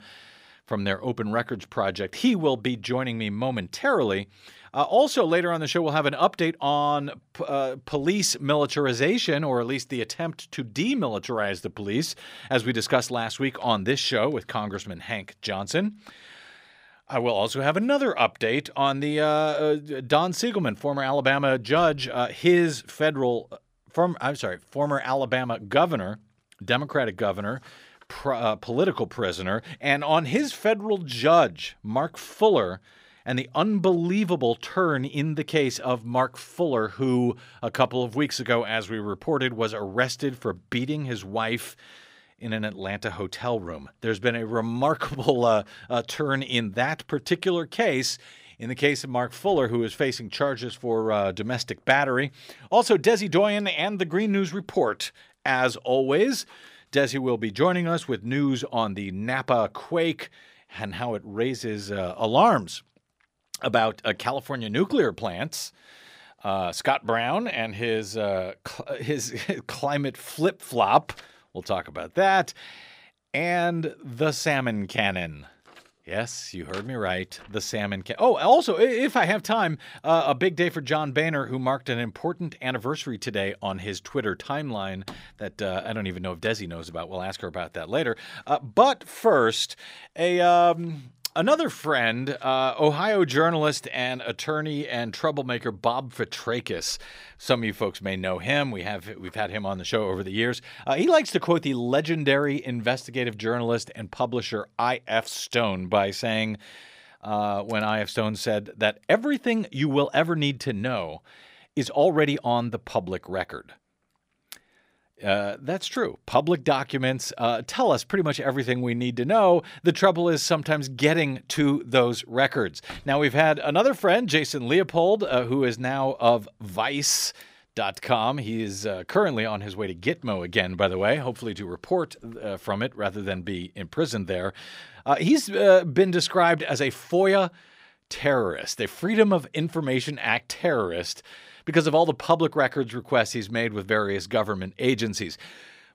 from their open records project. he will be joining me momentarily. Uh, also later on the show, we'll have an update on p- uh, police militarization, or at least the attempt to demilitarize the police, as we discussed last week on this show with congressman hank johnson. i will also have another update on the uh, uh, don siegelman, former alabama judge, uh, his federal from, I'm sorry, former Alabama governor, Democratic governor, pro, uh, political prisoner, and on his federal judge, Mark Fuller, and the unbelievable turn in the case of Mark Fuller, who a couple of weeks ago, as we reported, was arrested for beating his wife in an Atlanta hotel room. There's been a remarkable uh, uh, turn in that particular case. In the case of Mark Fuller, who is facing charges for uh, domestic battery. Also, Desi Doyen and the Green News Report. As always, Desi will be joining us with news on the Napa quake and how it raises uh, alarms about uh, California nuclear plants. Uh, Scott Brown and his, uh, cl- his climate flip flop. We'll talk about that. And the salmon cannon. Yes, you heard me right. The salmon. Ca- oh, also, if I have time, uh, a big day for John Boehner, who marked an important anniversary today on his Twitter timeline. That uh, I don't even know if Desi knows about. We'll ask her about that later. Uh, but first, a. Um Another friend, uh, Ohio journalist and attorney and troublemaker Bob Fitrakis. Some of you folks may know him. We have, we've had him on the show over the years. Uh, he likes to quote the legendary investigative journalist and publisher I.F. Stone by saying, uh, when I.F. Stone said that everything you will ever need to know is already on the public record. Uh, that's true. Public documents uh, tell us pretty much everything we need to know. The trouble is sometimes getting to those records. Now, we've had another friend, Jason Leopold, uh, who is now of vice.com. He is uh, currently on his way to Gitmo again, by the way, hopefully to report uh, from it rather than be imprisoned there. Uh, he's uh, been described as a FOIA terrorist, a Freedom of Information Act terrorist. Because of all the public records requests he's made with various government agencies.